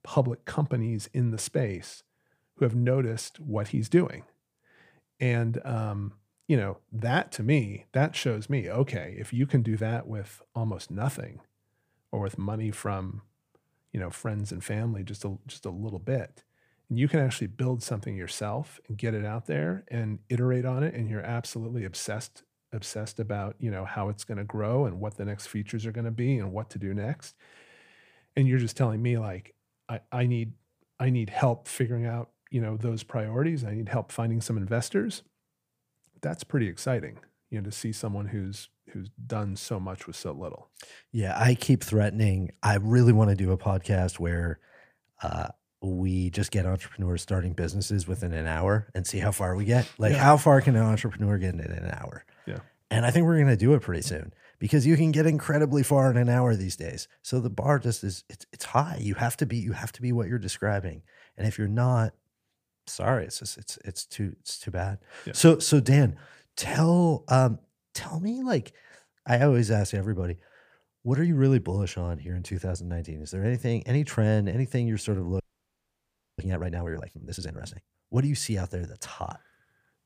public companies in the space who have noticed what he's doing, and um, you know that to me that shows me okay if you can do that with almost nothing or with money from you know friends and family just a just a little bit and you can actually build something yourself and get it out there and iterate on it and you're absolutely obsessed obsessed about you know how it's going to grow and what the next features are going to be and what to do next and you're just telling me like i i need i need help figuring out you know those priorities i need help finding some investors that's pretty exciting you know to see someone who's who's done so much with so little. Yeah. I keep threatening. I really want to do a podcast where, uh, we just get entrepreneurs starting businesses within an hour and see how far we get. Like yeah. how far can an entrepreneur get in an hour? Yeah. And I think we're going to do it pretty soon because you can get incredibly far in an hour these days. So the bar just is, it's, it's high. You have to be, you have to be what you're describing. And if you're not, sorry, it's just, it's, it's too, it's too bad. Yeah. So, so Dan tell, um, tell me like i always ask everybody what are you really bullish on here in 2019 is there anything any trend anything you're sort of looking at right now where you're like hmm, this is interesting what do you see out there that's hot